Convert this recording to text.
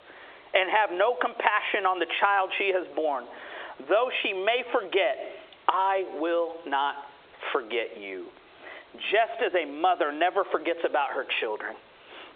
and have no compassion on the child she has born? Though she may forget, I will not forget you. Just as a mother never forgets about her children,